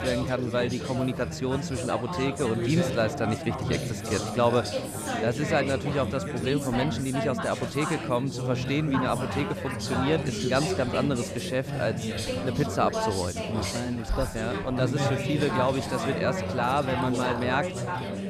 werden kann, weil die Kommunikation zwischen Apotheke und Dienstleister nicht richtig existiert. Ich glaube... Das ist halt natürlich auch das Problem von Menschen, die nicht aus der Apotheke kommen. Zu verstehen, wie eine Apotheke funktioniert, ist ein ganz, ganz anderes Geschäft, als eine Pizza abzuholen. Wahrscheinlich, das. Ja, und das ist für viele, glaube ich, das wird erst klar, wenn man mal merkt,